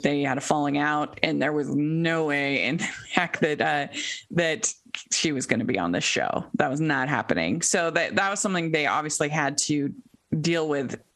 they had a falling out and there was no way in the heck that uh, that she was going to be on this show. That was not happening. So that, that was something they obviously had to deal with